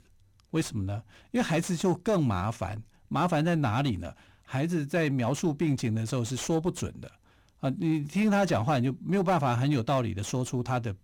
。为什么呢？因为孩子就更麻烦，麻烦在哪里呢？孩子在描述病情的时候是说不准的。啊，你听他讲话，你就没有办法很有道理的说出他的